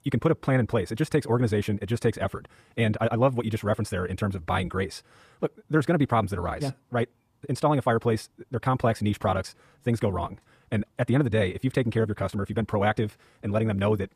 you can put a plan in place. It just takes organization, it just takes effort. And I, I love what you just referenced there in terms of buying grace. Look, there's gonna be problems that arise, yeah. right? Installing a fireplace, they're complex niche products, things go wrong. And at the end of the day, if you've taken care of your customer, if you've been proactive and letting them know that